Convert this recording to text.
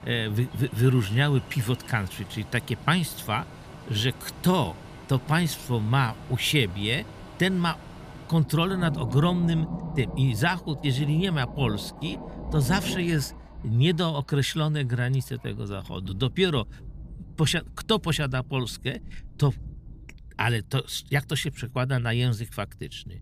wy, wy, wyróżniały pivot country, czyli takie państwa, że kto to państwo ma u siebie, ten ma Kontrolę nad ogromnym tym. I zachód, jeżeli nie ma Polski, to zawsze jest niedookreślone granice tego zachodu. Dopiero, posiada, kto posiada Polskę, to, ale to, jak to się przekłada na język faktyczny?